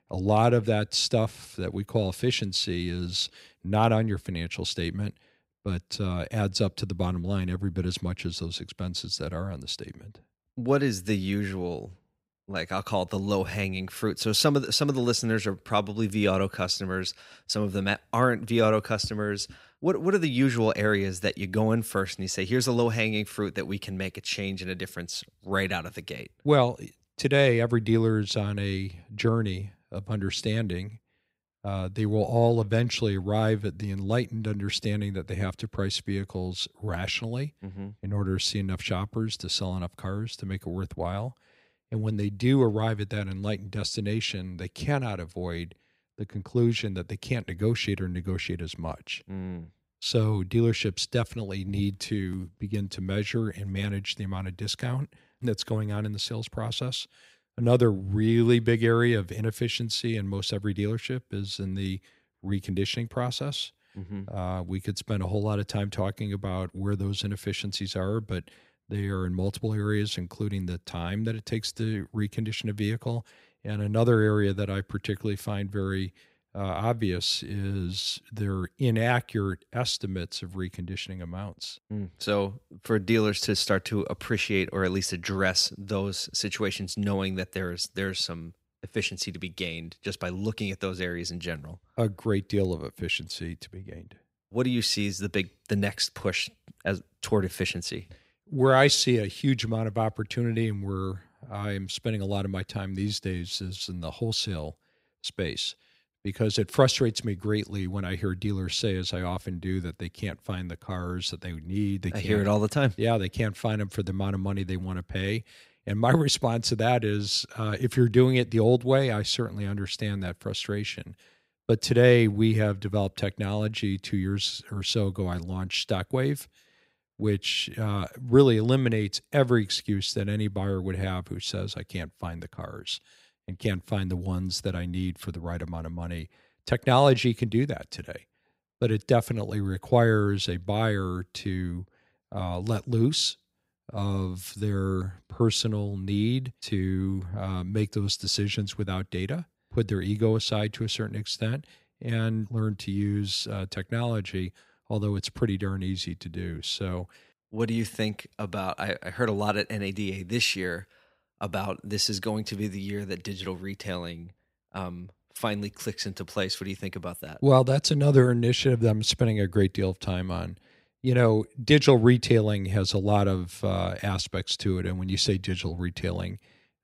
a lot of that stuff that we call efficiency is not on your financial statement, but uh, adds up to the bottom line every bit as much as those expenses that are on the statement. What is the usual? Like I'll call it the low hanging fruit. So some of some of the listeners are probably V auto customers. Some of them aren't V auto customers. What what are the usual areas that you go in first, and you say, "Here's a low hanging fruit that we can make a change and a difference right out of the gate." Well, today every dealer is on a journey of understanding. Uh, They will all eventually arrive at the enlightened understanding that they have to price vehicles rationally Mm -hmm. in order to see enough shoppers to sell enough cars to make it worthwhile. And when they do arrive at that enlightened destination, they cannot avoid the conclusion that they can't negotiate or negotiate as much. Mm. So, dealerships definitely need to begin to measure and manage the amount of discount that's going on in the sales process. Another really big area of inefficiency in most every dealership is in the reconditioning process. Mm-hmm. Uh, we could spend a whole lot of time talking about where those inefficiencies are, but they are in multiple areas including the time that it takes to recondition a vehicle and another area that i particularly find very uh, obvious is their inaccurate estimates of reconditioning amounts mm. so for dealers to start to appreciate or at least address those situations knowing that there's, there's some efficiency to be gained just by looking at those areas in general a great deal of efficiency to be gained what do you see as the big the next push as toward efficiency where I see a huge amount of opportunity, and where I am spending a lot of my time these days, is in the wholesale space, because it frustrates me greatly when I hear dealers say, as I often do, that they can't find the cars that they need. They I can't, hear it all the time. Yeah, they can't find them for the amount of money they want to pay. And my response to that is, uh, if you're doing it the old way, I certainly understand that frustration. But today, we have developed technology two years or so ago. I launched StockWave. Which uh, really eliminates every excuse that any buyer would have who says, I can't find the cars and can't find the ones that I need for the right amount of money. Technology can do that today, but it definitely requires a buyer to uh, let loose of their personal need to uh, make those decisions without data, put their ego aside to a certain extent, and learn to use uh, technology although it's pretty darn easy to do so what do you think about I, I heard a lot at nada this year about this is going to be the year that digital retailing um, finally clicks into place what do you think about that well that's another initiative that i'm spending a great deal of time on you know digital retailing has a lot of uh, aspects to it and when you say digital retailing